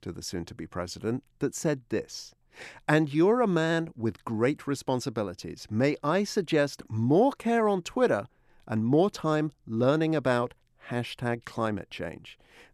to the soon-to-be president that said this and you're a man with great responsibilities may i suggest more care on twitter and more time learning about hashtag climate change